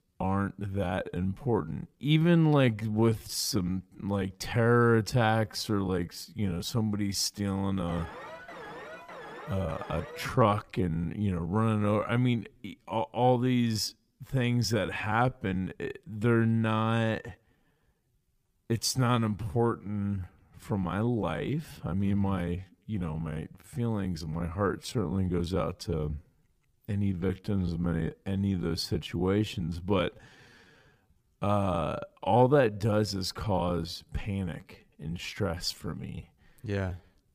aren't that important. Even like with some like terror attacks or like you know somebody stealing a uh, a truck and you know running over. I mean, all these things that happen, they're not it's not important for my life i mean my you know my feelings and my heart certainly goes out to any victims of many, any of those situations but uh, all that does is cause panic and stress for me yeah